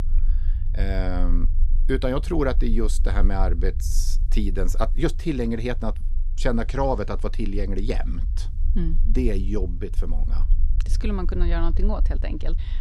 Eh, utan jag tror att det är just det här med arbetstidens, att just tillgängligheten, att känna kravet att vara tillgänglig jämt. Mm. Det är jobbigt för många. Det skulle man kunna göra någonting åt helt enkelt.